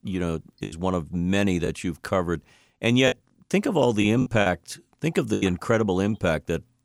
you know is one of many that you've covered. and yet think of all the impact, think of the incredible impact that